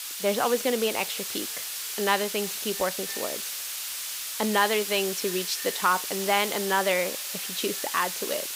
there's always going to be an extra peak, another thing to keep working towards, another thing to reach the top, and then another if you choose to add to it.